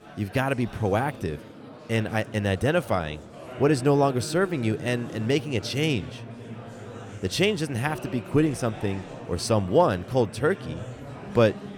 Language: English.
You've got to be proactive in, in identifying what is no longer serving you and, and making a change. The change doesn't have to be quitting something or someone cold turkey, but